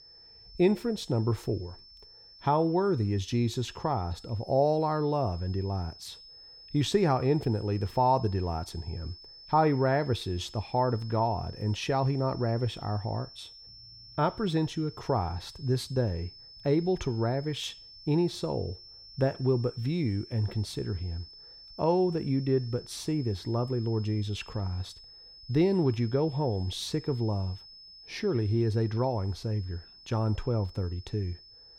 Inference number four. How worthy is Jesus Christ of all our love and delights? You see how infinitely the Father delights in Him, how He ravishes the heart of God, and shall He not ravish our hearts? I present you a Christ this day, able to ravish any soul. That will but view and consider him. Oh, that you did but see this lovely Lord Jesus Christ! Then would you go home sick of love. Surely he is a drawing Savior. John twelve thirty two.